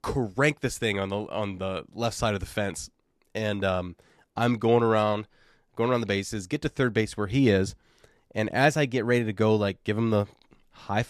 crank this thing on the on the left side of the fence and um I'm going around going around the bases, get to third base where he is, and as I get ready to go, like give him the high